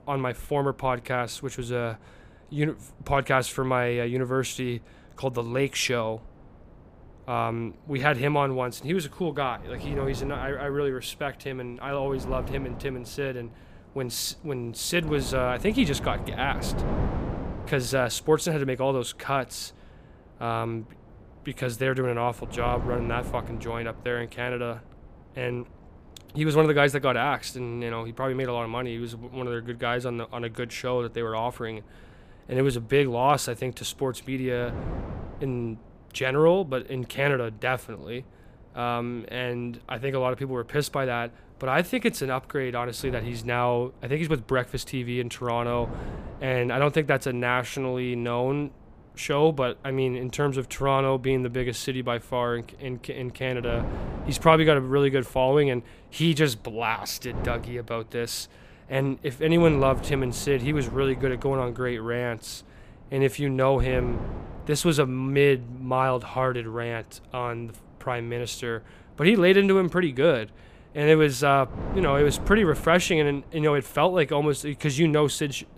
on my former podcast, which was a uni- podcast for my uh, university called the Lake Show. Um, we had him on once, and he was a cool guy. Like you know, he's an, I, I really respect him, and I always loved him and Tim and Sid. And when S- when Sid was, uh, I think he just got gassed because uh, Sportsnet had to make all those cuts. Um, because they're doing an awful job running that fucking joint up there in Canada and he was one of the guys that got axed and you know he probably made a lot of money he was one of their good guys on the on a good show that they were offering and it was a big loss i think to sports media in general but in Canada definitely um, and i think a lot of people were pissed by that but i think it's an upgrade honestly that he's now i think he's with breakfast tv in toronto and i don't think that's a nationally known show but i mean in terms of toronto being the biggest city by far in, in, in canada he's probably got a really good following and he just blasted dougie about this and if anyone loved him and sid he was really good at going on great rants and if you know him this was a mid mild hearted rant on the prime minister but he laid into him pretty good and it was uh you know it was pretty refreshing and, and you know it felt like almost because you know sid